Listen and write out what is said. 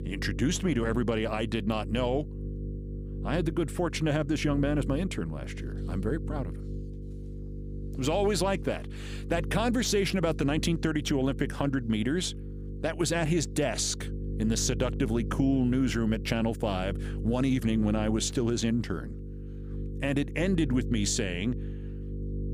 He introduced me to everybody I did not know. I had the good fortune to have this young man as my intern last year. I'm very proud of him. It was always like that. That conversation about the 1932 Olympic 100 meters, that was at his desk in the seductively cool newsroom at Channel 5 one evening when I was still his intern. And it ended with me saying,